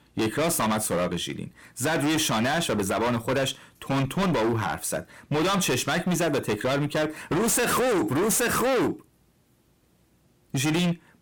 یک راست آمد سراغ ژیلین زد روی شانهاش و به زبان خودش تون با او حرف زد مدام چشمک میزد و تکرار می کرد روس خوب روس خوب ژیلین